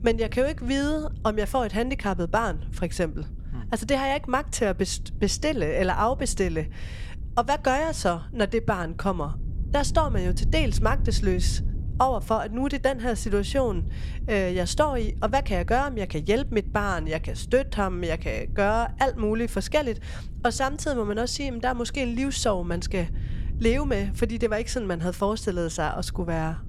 men jeg kan jo ikke vide, om jeg får et handicappet barn, for eksempel. Mm. Altså det har jeg ikke magt til at bestille eller afbestille. Og hvad gør jeg så, når det barn kommer? Der står man jo til dels magtesløs. Over for at nu er det den her situation, øh, jeg står i, og hvad kan jeg gøre? om Jeg kan hjælpe mit barn, jeg kan støtte ham, jeg kan gøre alt muligt forskelligt, og samtidig må man også sige, at der er måske en livssorg, man skal leve med, fordi det var ikke sådan, man havde forestillet sig at skulle være